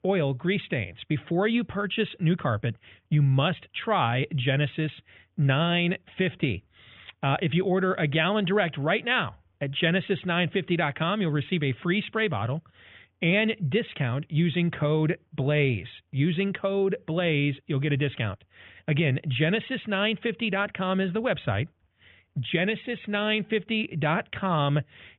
Oil, grease stains. Before you purchase new carpet, you must try Genesis 950. Uh, if you order a gallon direct right now at genesis950.com, you'll receive a free spray bottle and discount using code BLAZE. Using code BLAZE, you'll get a discount. Again, Genesis950.com is the website. Genesis950.com